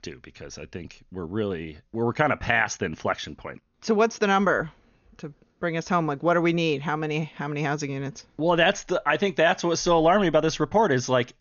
do, because I think we're really we're, we're kind of past the inflection point. So what's the number to... Bring us home. Like, what do we need? How many? How many housing units? Well, that's the. I think that's what's so alarming about this report is, like,